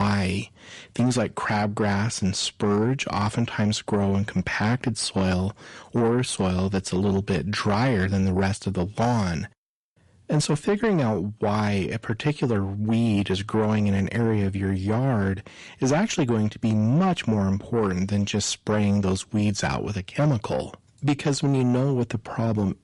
Things like crabgrass and spurge oftentimes grow in compacted soil or soil that's a little bit drier than the rest of the lawn. And so, figuring out why a particular weed is growing in an area of your yard is actually going to be much more important than just spraying those weeds out with a chemical. Because when you know what the problem